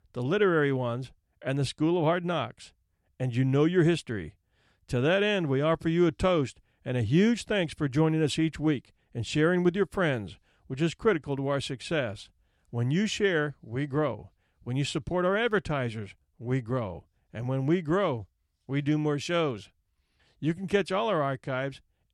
the literary ones and the School of Hard Knocks, and you know your history. To that end, we offer you a toast. And a huge thanks for joining us each week and sharing with your friends, which is critical to our success. When you share, we grow. When you support our advertisers, we grow. And when we grow, we do more shows. You can catch all our archives